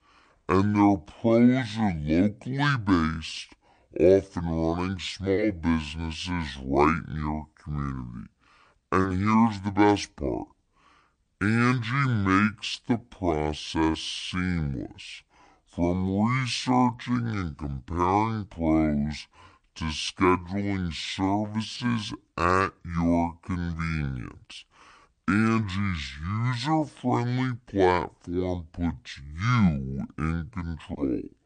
And their pros are locally based, often running small businesses right in your community. And here's the best part Angie makes the process seamless. From researching and comparing pros to scheduling services at your convenience, Angie's user friendly platform puts you in control.